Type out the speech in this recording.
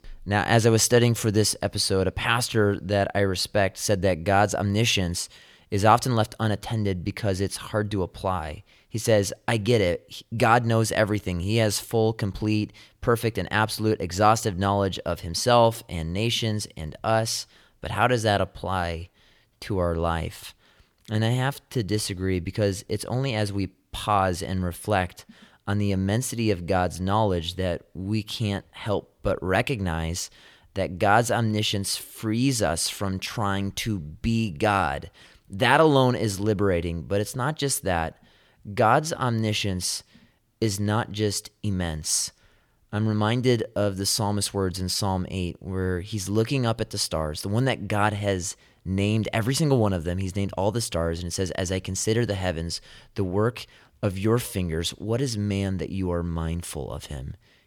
Now, as I was studying for this episode, a pastor that I respect said that God's omniscience is often left unattended because it's hard to apply. He says, I get it. God knows everything. He has full, complete, perfect, and absolute, exhaustive knowledge of himself and nations and us. But how does that apply to our life? And I have to disagree because it's only as we pause and reflect on the immensity of God's knowledge that we can't help but recognize that God's omniscience frees us from trying to be God. That alone is liberating, but it's not just that. God's omniscience is not just immense. I'm reminded of the psalmist's words in Psalm 8, where he's looking up at the stars, the one that God has named every single one of them. He's named all the stars, and it says, As I consider the heavens, the work of your fingers, what is man that you are mindful of him?